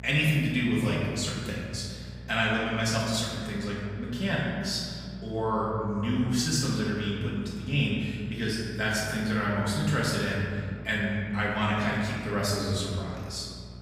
anything to do with like certain things and I limit myself to certain things like mechanics or new systems that are being put into the game because that's the things that I'm most interested in and I want to kind of keep the rest as a surprise